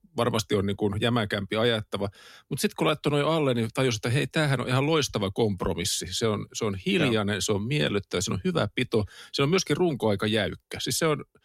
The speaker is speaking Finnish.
varmasti on niin kuin jämäkämpi ajattava, mutta sitten kun laittoi noin alle, niin tajusin, että hei, tämähän on ihan loistava kompromissi. Se on, se on hiljainen, Joo. se on miellyttävä, se on hyvä pito, se on myöskin runkoaika jäykkä, siis se on